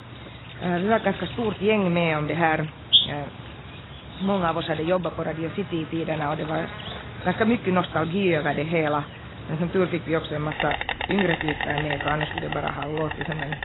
Vi var ett ganska stort gäng med om det här. Många av oss hade jobbat på Radio City i tiderna och det var ganska mycket nostalgi över det hela. Men som tur fick vi också en massa yngre typer med för annars skulle det bara ha låtit som en